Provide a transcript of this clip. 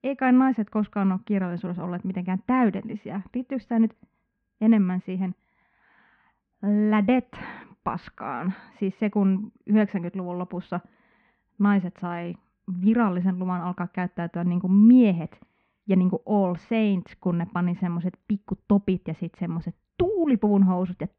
ei naiset koskaan ole kirjallisuudessa olleet mitenkään täydellisiä. Liittyykö nyt enemmän siihen lädet paskaan. Siis se, kun 90-luvun lopussa naiset sai virallisen luvan alkaa käyttäytyä niin kuin miehet ja niin kuin all saints, kun ne pani semmoiset pikkutopit ja sitten semmoiset tuulipuvun housut ja